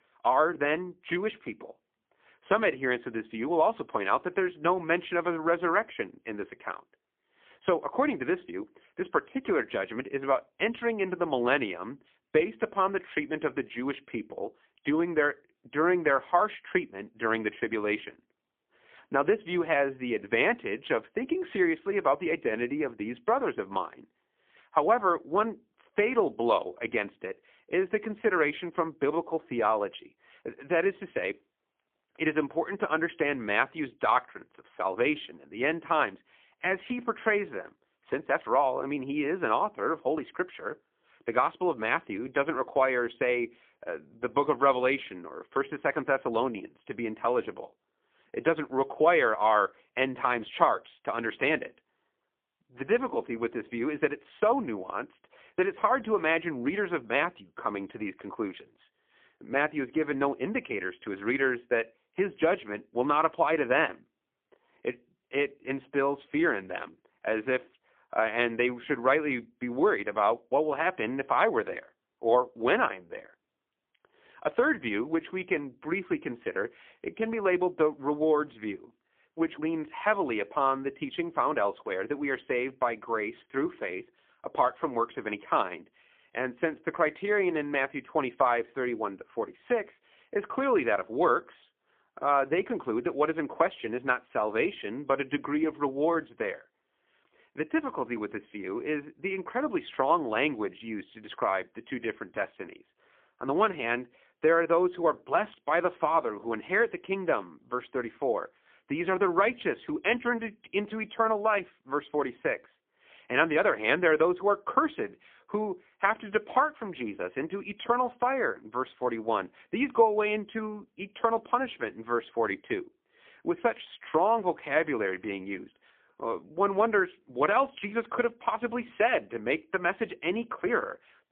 are then Jewish people. Some adherents of this view will also point out that there's no mention of a resurrection in this account. So, according to this view, this particular judgment is about entering into the millennium based upon the treatment of the Jewish people during their harsh treatment during the tribulation now this view has the advantage of thinking seriously about the identity of these brothers of mine. however one fatal blow against it is the consideration from biblical theology that is to say it is important to understand matthew's doctrines of salvation and the end times as he portrays them since after all i mean he is an author of holy scripture the gospel of matthew doesn't require say uh, the book of revelation or first to second thessalonians to be intelligible. It doesn't require our end times charts to understand it. The difficulty with this view is that it's so nuanced that it's hard to imagine readers of Matthew coming to these conclusions. Matthew has given no indicators to his readers that his judgment will not apply to them. It, it instills fear in them, as if, uh, and they should rightly be worried about what will happen if I were there, or when I'm there. A third view, which we can briefly consider, it can be labeled the rewards view, which leans heavily upon the teaching found elsewhere that we are saved by grace through faith apart from works of any kind, and since the criterion in Matthew 25:31-46 is clearly that of works, uh, they conclude that what is in question is not salvation but a degree of rewards. There, the difficulty with this view is the incredibly strong language used to describe the two different destinies. On the one hand, there are those who are blessed by the Father who inherit the kingdom, verse 34. These are the righteous who enter into eternal life, verse 46. And on the other hand, there are those who are cursed who have to depart from Jesus into eternal fire, verse 41. These go away into eternal punishment, verse 42. With such strong vocabulary being used, one wonders what else Jesus could have possibly said to make the message any clearer.